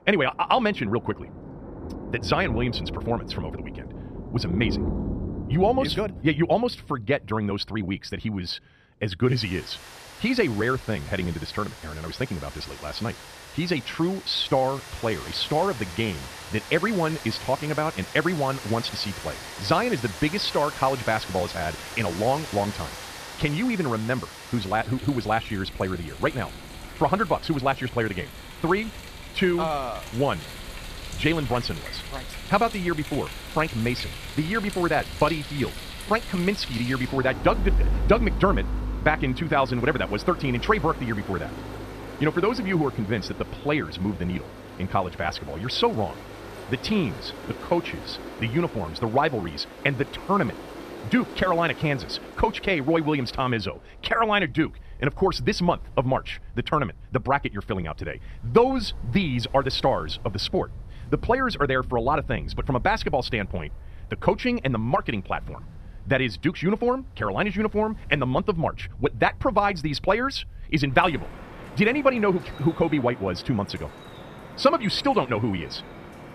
Anyway, I'll mention real quickly that Zion Williamson's performance from over the weekend was amazing. You almost He's good. Yeah, you almost forget during those 3 weeks that he was as good as he is. He's a rare thing heading into this tournament, Aaron, and I was thinking about this late last night he's a true star player a star of the game that everyone is talking about and everyone wants to see play zion is the biggest star college basketball has had in a long long time can you even remember who's la- who, who was last year's player of the year right now for hundred bucks who was last year's player of the game three two uh, one Jalen Brunson was right. How about the year before? Frank Mason, the year before that, Buddy healed, Frank Kaminsky the year before that. doug D- Doug McDermott back in two thousand, whatever that was, thirteen. and Trey Burke the year before that. You know, for those of you who are convinced that the players move the needle in college basketball, you're so wrong. The teams, the coaches, the uniforms, the rivalries, and the tournament. Duke, Carolina, Kansas, Coach K, Roy Williams, Tom Izzo, Carolina, Duke, and of course, this month of March, the tournament, the bracket you're filling out today. Those, these are the stars of the sport. The players are there for a lot of things, but from a basketball standpoint, the coaching and the marketing platform. That is Duke's uniform, Carolina's uniform, and the month of March. What that provides these players is invaluable. Did anybody know who, who Kobe White was two months ago? Some of you still don't know who he is.